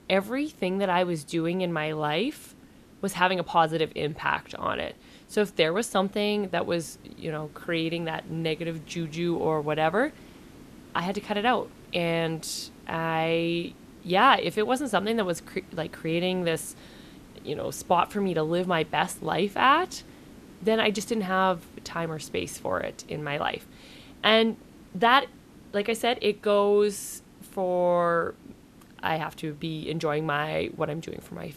everything that I was doing in my life was having a positive impact on it. So, if there was something that was, you know, creating that negative juju or whatever, I had to cut it out and i yeah if it wasn't something that was cre- like creating this you know spot for me to live my best life at then i just didn't have time or space for it in my life and that like i said it goes for i have to be enjoying my what i'm doing for my